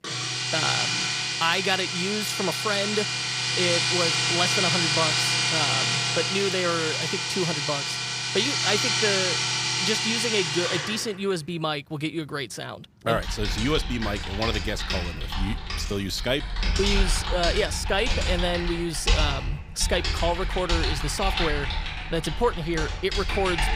I got it used from a friend. It was less than hundred bucks, um, but knew they were, I think, two hundred bucks. But you I think the just using a good, a decent USB mic will get you a great sound. All and right, so it's a USB mic, and one of the guests call in with you. Still use Skype? We use uh, yeah Skype, and then we use um, Skype Call Recorder is the software. That's important here. It records